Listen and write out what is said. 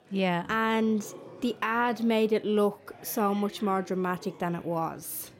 yeah and the ad made it look so much more dramatic than it was